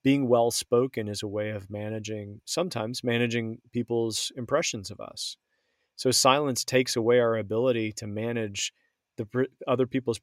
being well spoken is a way of managing sometimes managing people's impressions of us. So, silence takes away our ability to manage the other people's